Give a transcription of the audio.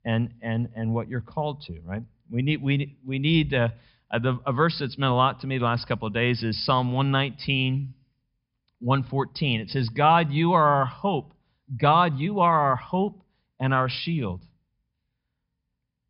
and and and what you're called to? Right? We need we we need to. Uh, a verse that's meant a lot to me the last couple of days is Psalm 119, 114. It says, God, you are our hope. God, you are our hope and our shield.